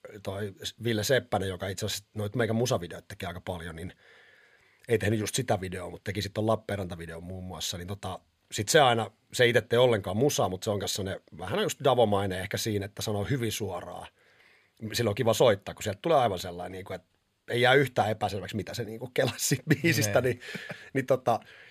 toi Ville Seppänen, joka itse asiassa meikä musavideoita teki aika paljon, niin ei tehnyt just sitä videoa, mutta teki sitten Lappeenranta videon muun muassa, niin tota, sitten se aina, se itse tee ollenkaan musaa, mutta se on myös vähän just davomainen ehkä siinä, että sanoo hyvin suoraan. Silloin on kiva soittaa, kun sieltä tulee aivan sellainen, että ei jää yhtään epäselväksi, mitä se niinku kelasi biisistä, Hei. niin, niin tota,